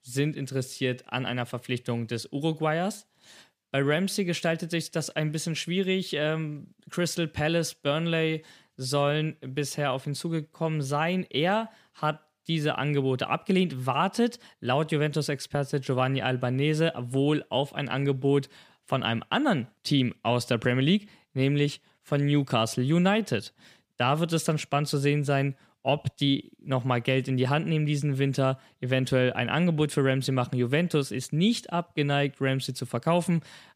sind interessiert an einer Verpflichtung des Uruguayers. Bei Ramsey gestaltet sich das ein bisschen schwierig. Crystal Palace, Burnley sollen bisher auf ihn zugekommen sein. Er hat diese Angebote abgelehnt, wartet laut Juventus-Experte Giovanni Albanese wohl auf ein Angebot von einem anderen Team aus der Premier League, nämlich von Newcastle United. Da wird es dann spannend zu sehen sein, ob die nochmal Geld in die Hand nehmen diesen Winter, eventuell ein Angebot für Ramsey machen. Juventus ist nicht abgeneigt, Ramsey zu verkaufen.